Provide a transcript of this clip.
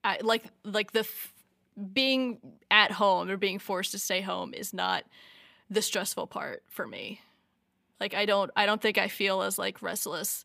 I, like, like the f- being at home or being forced to stay home is not the stressful part for me like I don't I don't think I feel as like restless